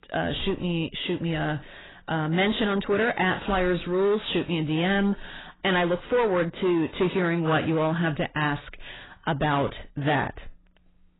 uh, shoot me shoot me a uh, mention on twitter at flyers rules shoot me a dm and i look forward to to hearing what you all have to ask about that